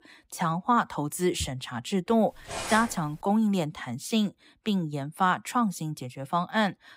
，强化投资审查制度，加强供应链弹性，并研发创新解决方案